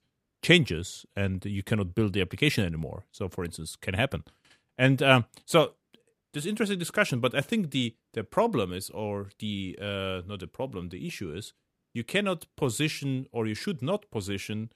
changes and you cannot build the application anymore? So for instance, can happen, and uh, so this interesting discussion. But I think the, the problem is, or the uh, not the problem, the issue is you cannot position or you should not position